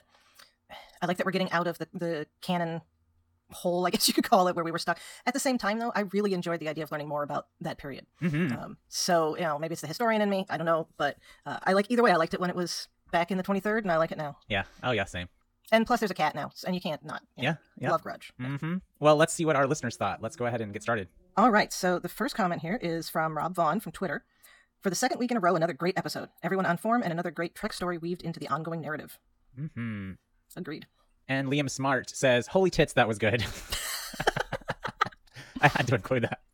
I like that we're getting out of the the canon. Hole, I guess you could call it, where we were stuck. At the same time, though, I really enjoyed the idea of learning more about that period. Mm-hmm. Um, so, you know, maybe it's the historian in me. I don't know, but uh, I like either way. I liked it when it was back in the twenty third, and I like it now. Yeah. Oh, yeah. Same. And plus, there's a cat now, and you can't not. You yeah. Know, yeah. Love grudge. Mm-hmm. Yeah. Well, let's see what our listeners thought. Let's go ahead and get started. All right. So the first comment here is from Rob Vaughn from Twitter. For the second week in a row, another great episode. Everyone on form and another great Trek story weaved into the ongoing narrative. Hmm. Agreed. And Liam Smart says, Holy tits, that was good. I had to include that.